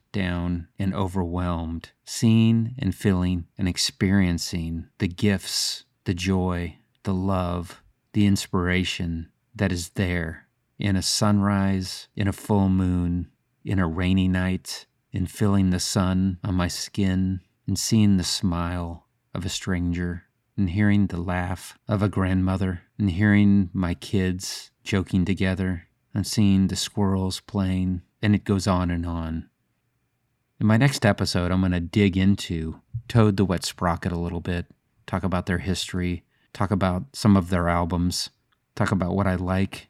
down and overwhelmed seeing and feeling and experiencing the gifts the joy the love the inspiration that is there in a sunrise in a full moon in a rainy night in feeling the sun on my skin and seeing the smile of a stranger and hearing the laugh of a grandmother and hearing my kids joking together and seeing the squirrels playing, and it goes on and on. In my next episode, I'm gonna dig into Toad the Wet Sprocket a little bit, talk about their history, talk about some of their albums, talk about what I like,